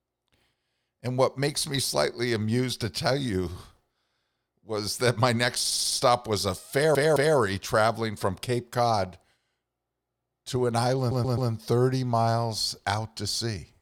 and what makes me slightly amused to tell you was that my next stop? Was a ferry traveling from Cape Cod to an island 30 miles out to sea.